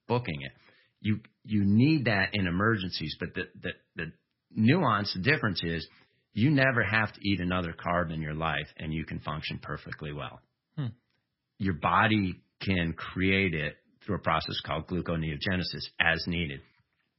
booking it. You, you need that in emergencies, but the, the, the nuance, the difference is you never have to eat another carb in your life and you can function perfectly well. Hmm. Your body can create it through a process called gluconeogenesis as needed.